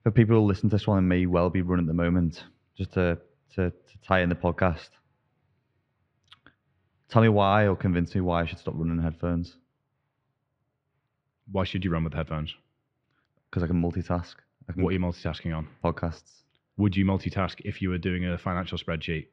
but people who listen to this one, may well be run at the moment. Just to, to to tie in the podcast, tell me why or convince me why I should stop running headphones. Why should you run with headphones? Because I can multitask. I can what are you multitasking on? Podcasts. Would you multitask if you were doing a financial spreadsheet?